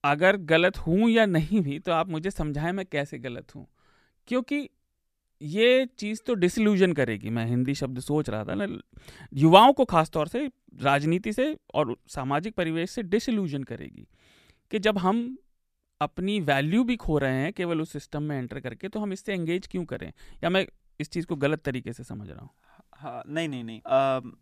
अगर गलत हूँ या नहीं भी तो आप मुझे समझाएं मैं कैसे गलत हूँ क्योंकि ये चीज़ तो डिसल्यूजन करेगी मैं हिंदी शब्द सोच रहा था ना युवाओं को खासतौर से राजनीति से और सामाजिक परिवेश से डिसल्यूजन करेगी कि जब हम अपनी वैल्यू भी खो रहे हैं केवल उस सिस्टम में एंटर करके तो हम इससे एंगेज क्यों करें या मैं इस चीज़ को गलत तरीके से समझ रहा हूँ हाँ नहीं नहीं